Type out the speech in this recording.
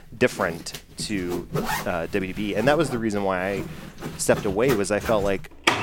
different to uh, WDB and that was the reason why I stepped away was I felt like